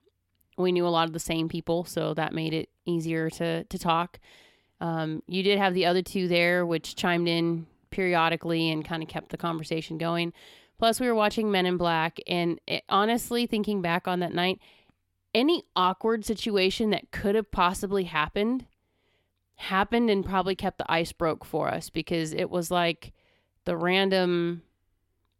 we knew a lot of the same people so that made it easier to to talk um, you did have the other two there which chimed in periodically and kind of kept the conversation going plus we were watching men in black and it, honestly thinking back on that night any awkward situation that could have possibly happened Happened and probably kept the ice broke for us because it was like the random.